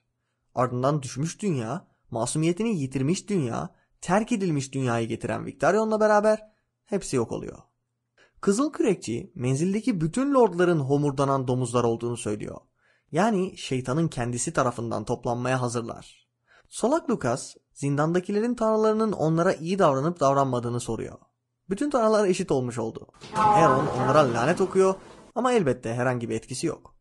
Ardından düşmüş dünya, masumiyetini yitirmiş dünya, terk edilmiş dünyayı getiren Victarion'la beraber hepsi yok oluyor. Kızıl Kürekçi, menzildeki bütün lordların homurdanan domuzlar olduğunu söylüyor. Yani şeytanın kendisi tarafından toplanmaya hazırlar. Solak Lukas, zindandakilerin tanrılarının onlara iyi davranıp davranmadığını soruyor. Bütün tanrılar eşit olmuş oldu. Eron onlara lanet okuyor ama elbette herhangi bir etkisi yok.